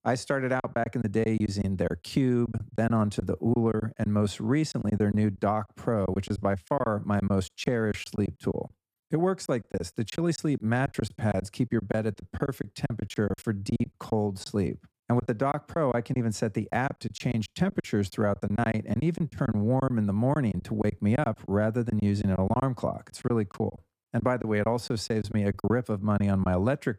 i started out back in the day using their cube then onto the uller and most recently their new doc pro which is by far my most cherished sleep tool it works like this the chili sleep mattress pads keep your bed at the perfect temperature for deep cold sleep and with the Doc Pro, I can even set the app to change temperatures throughout the night and even turn warm in the morning to wake me up rather than using an alarm clock. It's really cool. And by the way, it also saves me a grip of money on my electric